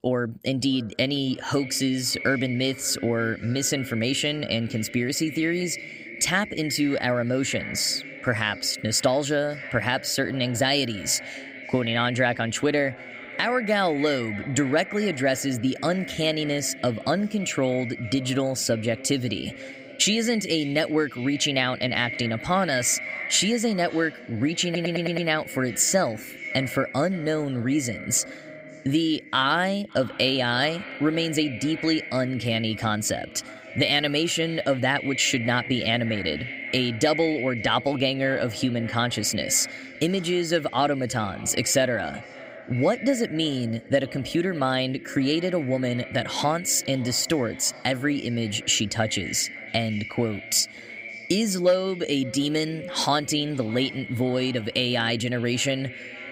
or indeed any hoaxes, urban myths, or misinformation and conspiracy theories, tap into our emotions, perhaps nostalgia, perhaps certain anxieties. Quoting Andrak on Twitter, our gal loeb directly addresses the uncanniness of uncontrolled digital subjectivity she isn't a network reaching out and acting upon us she is a network reaching out for itself and for unknown reasons. the i of ai remains a deeply uncanny concept the animation of that which should not be animated a double or doppelganger of human consciousness images of automatons etc. What does it mean that a computer mind created a woman that haunts and distorts every image she touches? End quote. Is Loeb a demon haunting the latent void of AI generation?